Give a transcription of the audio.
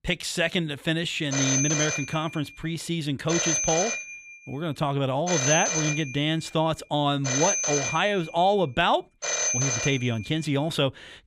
pick second to finish in the mid-american conference preseason coaches poll we're gonna talk about all of that we're gonna get dan's thoughts on what ohio's all about We'll hear from Tavion Kinsey also